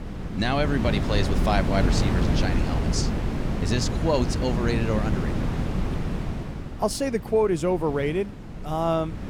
Now everybody plays with five wide receivers and shiny helmets." Is this quote overrated or underrated? I'll say the quote is overrated. Um,